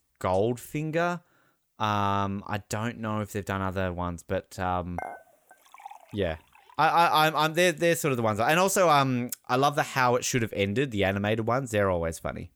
Goldfinger. Um, I don't know if they've done other ones, but, um, yeah, I, I, I'm, I'm they're, they're sort of the ones. And also, um, I love the, how it should have ended the animated ones. They're always funny,